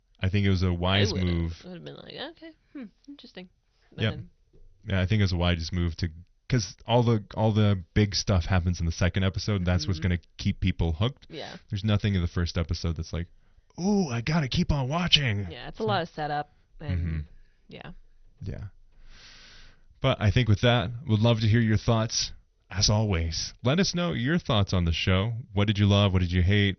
I think it was a wise move. would have been like, yeah, okay, hmm, interesting. Then yeah. Then- yeah, I think it's a I just move to because all the all the big stuff happens in the second episode. That's mm-hmm. what's gonna keep people hooked. Yeah. There's nothing in the first episode that's like, oh, I gotta keep on watching. Yeah, it's so, a lot of setup. And mm-hmm. yeah. Yeah. But I think with that, we'd love to hear your thoughts. As always. Let us know your thoughts on the show. What did you love? What did you